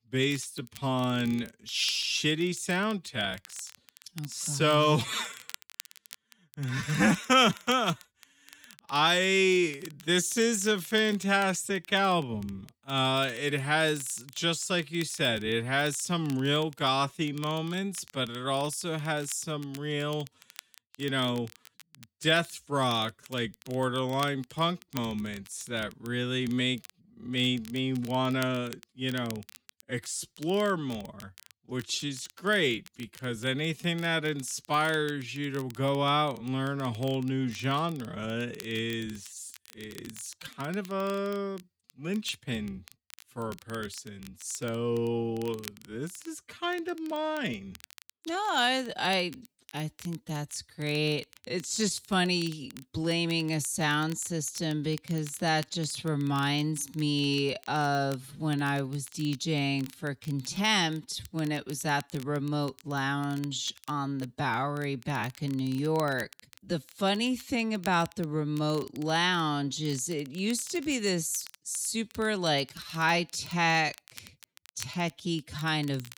based upon shitty sound text. Oh, so I this is a fantastic album. Uh, it has just like you said, it has some real gothy moments but it also has some real you know death rock like borderline punk moments that really make made me want to you know explore more, which is great because anything that inspires you to go out and learn a whole new genre is is kind of a linchpin for a person. So this is kind of mine no I, I, I think that's great it's just funny blaming a sound system because that just reminds me of when i was djing for contempt when it was at the remote lounge on the bowery back in new york the funny thing about the remote lounge is it used to be this super like high-tech techie kind of